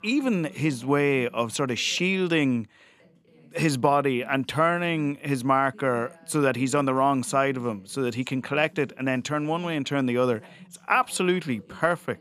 Even his way of sort of shielding his body and turning his marker so that he's on the wrong side of him so that he can collect it and then turn one way and turn the other it's absolutely